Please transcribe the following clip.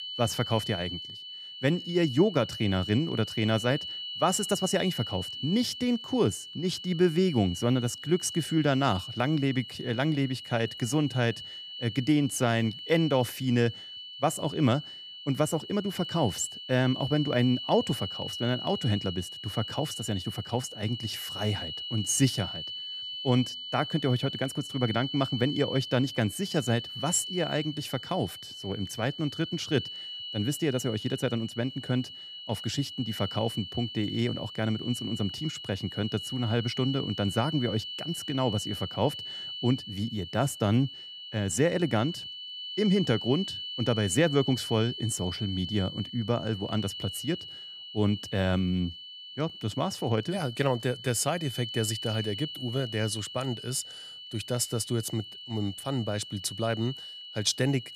was verkauft ihr eigentlich? Wenn ihr Yoga-Trainerin oder Trainer seid, was ist das, was ihr eigentlich verkauft? Nicht den Kurs, nicht die Bewegung, sondern das Glücksgefühl danach, Langlebig, Langlebigkeit, Gesundheit, gedehnt sein, Endorphine, was auch immer. Und was auch immer du verkaufst, ähm, auch wenn du ein Auto verkaufst, wenn du ein Autohändler bist, du verkaufst das ja nicht. Du verkaufst eigentlich Freiheit und Sicherheit. Und da könnt ihr euch heute ganz kurz drüber Gedanken machen, wenn ihr euch da nicht ganz sicher seid, was ihr eigentlich verkauft, so im zweiten und dritten Schritt, dann wisst ihr, dass ihr euch jederzeit an uns wenden könnt auf geschichten die und auch gerne mit uns und unserem Team sprechen könnt, dazu eine halbe Stunde. Und dann sagen wir euch ganz genau, was ihr verkauft und wie ihr das dann sehr elegant im Hintergrund und dabei sehr wirkungsvoll in Social Media und überall woanders platziert. Und, ähm, ja, das war's für heute. Ja, genau. Und der, der Side-Effekt, der sich da halt ergibt, Uwe, der so spannend ist, durch das, dass du jetzt mit, um im beispiel zu bleiben, halt ständig